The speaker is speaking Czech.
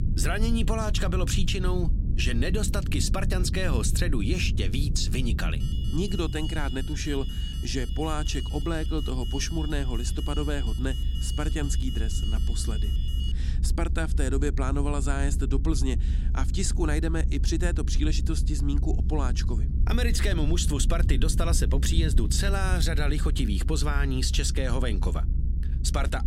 Zranění Poláčka bylo příčinou, že nedostatky spartianského středu ještě víc vynikaly. Nikdo tenkrát netušil, že Poláček oblékl toho pošmurného listopadového dne spartianský dres naposledy. Sparta v té době plánovala zájezd do Plzně a v tisku najdeme i při této příležitosti zmínku o Poláčkovi. Americkému mužstvu Sparty dostala se po příjezdu celá řada lichotivých pozvání z českého venkova. Sparta